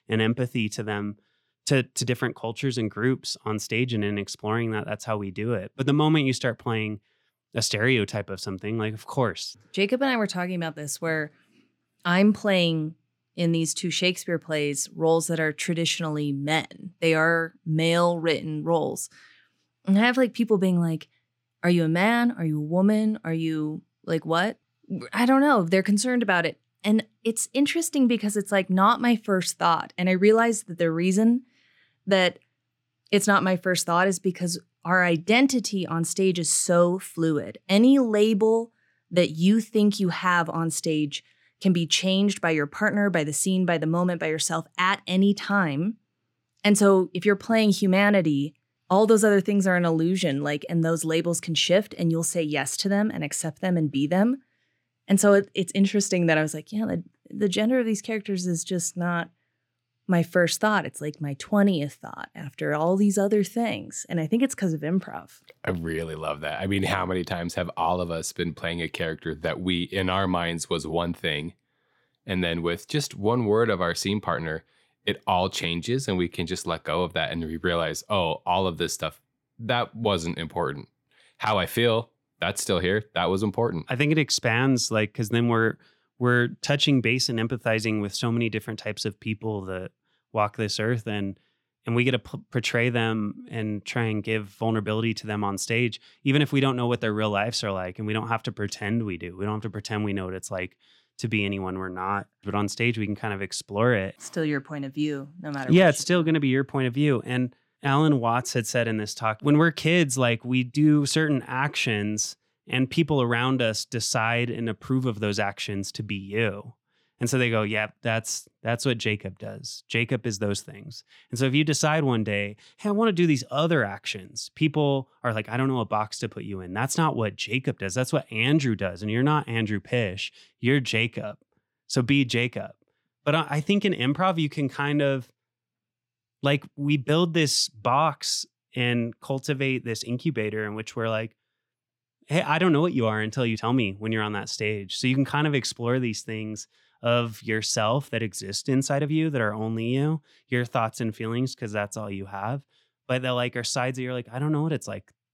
and empathy to them to, to different cultures and groups on stage and in exploring that, that's how we do it. But the moment you start playing a stereotype of something, like, of course. Jacob and I were talking about this where I'm playing in these two Shakespeare plays roles that are traditionally men, they are male written roles. And I have like people being like, Are you a man? Are you a woman? Are you like what? I don't know. They're concerned about it. And it's interesting because it's like not my first thought. And I realized that the reason. That it's not my first thought is because our identity on stage is so fluid. Any label that you think you have on stage can be changed by your partner, by the scene, by the moment, by yourself at any time. And so if you're playing humanity, all those other things are an illusion, like, and those labels can shift and you'll say yes to them and accept them and be them. And so it, it's interesting that I was like, yeah, the, the gender of these characters is just not my first thought it's like my 20th thought after all these other things and i think it's cuz of improv i really love that i mean how many times have all of us been playing a character that we in our minds was one thing and then with just one word of our scene partner it all changes and we can just let go of that and we realize oh all of this stuff that wasn't important how i feel that's still here that was important i think it expands like cuz then we're we're touching base and empathizing with so many different types of people that walk this earth and and we get to p- portray them and try and give vulnerability to them on stage even if we don't know what their real lives are like and we don't have to pretend we do we don't have to pretend we know what it's like to be anyone we're not but on stage we can kind of explore it still your point of view no matter yeah what it's still be. gonna be your point of view and alan watts had said in this talk when we're kids like we do certain actions and people around us decide and approve of those actions to be you and so they go, "Yep, yeah, that's that's what Jacob does. Jacob is those things." And so if you decide one day, "Hey, I want to do these other actions." People are like, "I don't know a box to put you in. That's not what Jacob does. That's what Andrew does." And you're not Andrew Pish, you're Jacob. So be Jacob. But I think in improv you can kind of like we build this box and cultivate this incubator in which we're like, "Hey, I don't know what you are until you tell me when you're on that stage." So you can kind of explore these things. Of yourself that exist inside of you that are only you, your thoughts and feelings, because that's all you have. But the like are sides that you're like, I don't know what it's like